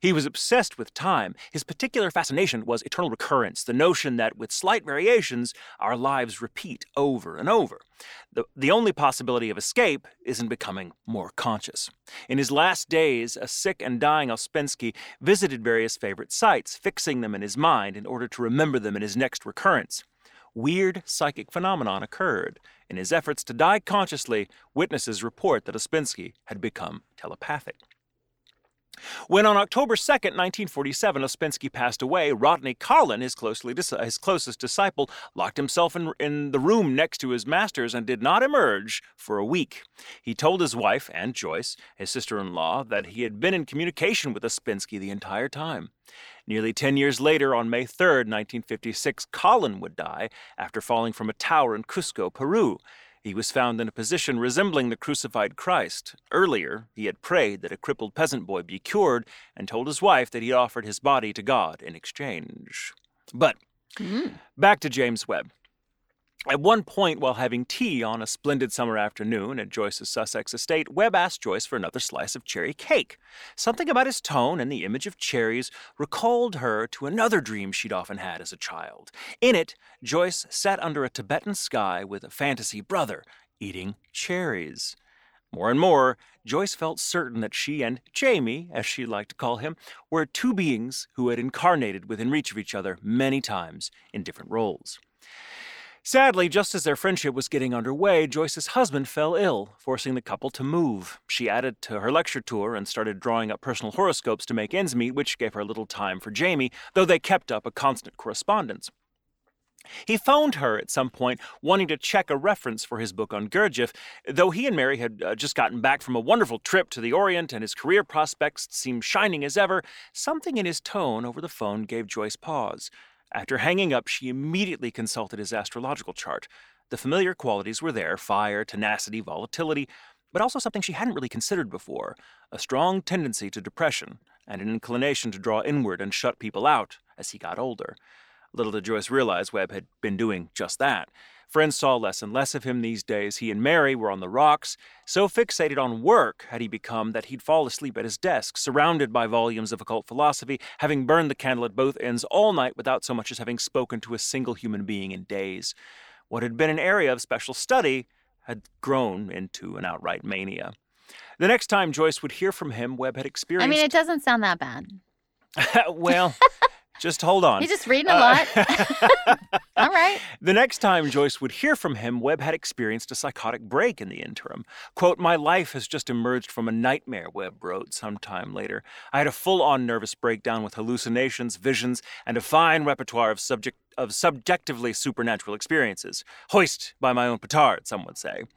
he was obsessed with time his particular fascination was eternal recurrence the notion that with slight variations our lives repeat over and over the, the only possibility of escape is in becoming more conscious in his last days a sick and dying ospensky visited various favorite sites fixing them in his mind in order to remember them in his next recurrence weird psychic phenomenon occurred. In his efforts to die consciously, witnesses report that Ouspensky had become telepathic. When on October 2, 1947, Ouspensky passed away, Rodney Carlin, his, closely, his closest disciple, locked himself in, in the room next to his master's and did not emerge for a week. He told his wife and Joyce, his sister-in-law, that he had been in communication with Ouspensky the entire time. Nearly ten years later, on May 3, 1956, Colin would die after falling from a tower in Cusco, Peru. He was found in a position resembling the crucified Christ. Earlier, he had prayed that a crippled peasant boy be cured and told his wife that he offered his body to God in exchange. But mm-hmm. back to James Webb. At one point, while having tea on a splendid summer afternoon at Joyce's Sussex estate, Webb asked Joyce for another slice of cherry cake. Something about his tone and the image of cherries recalled her to another dream she'd often had as a child. In it, Joyce sat under a Tibetan sky with a fantasy brother, eating cherries. More and more, Joyce felt certain that she and Jamie, as she liked to call him, were two beings who had incarnated within reach of each other many times in different roles. Sadly, just as their friendship was getting underway, Joyce's husband fell ill, forcing the couple to move. She added to her lecture tour and started drawing up personal horoscopes to make ends meet, which gave her a little time for Jamie, though they kept up a constant correspondence. He phoned her at some point, wanting to check a reference for his book on Gurdjieff. Though he and Mary had uh, just gotten back from a wonderful trip to the Orient and his career prospects seemed shining as ever, something in his tone over the phone gave Joyce pause. After hanging up, she immediately consulted his astrological chart. The familiar qualities were there fire, tenacity, volatility, but also something she hadn't really considered before a strong tendency to depression, and an inclination to draw inward and shut people out as he got older. Little did Joyce realize Webb had been doing just that. Friends saw less and less of him these days. He and Mary were on the rocks. So fixated on work had he become that he'd fall asleep at his desk, surrounded by volumes of occult philosophy, having burned the candle at both ends all night without so much as having spoken to a single human being in days. What had been an area of special study had grown into an outright mania. The next time Joyce would hear from him, Webb had experienced. I mean, it doesn't sound that bad. well. Just hold on. He's just reading a lot. Uh. All right. The next time Joyce would hear from him, Webb had experienced a psychotic break in the interim. Quote, My life has just emerged from a nightmare, Webb wrote sometime later. I had a full-on nervous breakdown with hallucinations, visions, and a fine repertoire of subject- of subjectively supernatural experiences. Hoist by my own petard, some would say.